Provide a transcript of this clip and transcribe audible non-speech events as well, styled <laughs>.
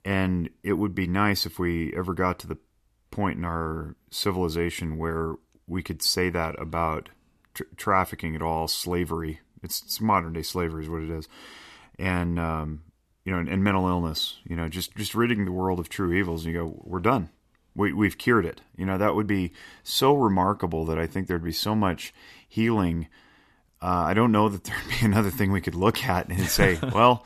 And it would be nice if we ever got to the point in our civilization where we could say that about... Tra- trafficking at all... Slavery... It's, it's modern day slavery is what it is... And... Um, you know... And, and mental illness... You know... Just just ridding the world of true evils... And you go... We're done... We, we've cured it... You know... That would be so remarkable... That I think there'd be so much... Healing... Uh, I don't know that there'd be another thing... We could look at... And say... Well... <laughs>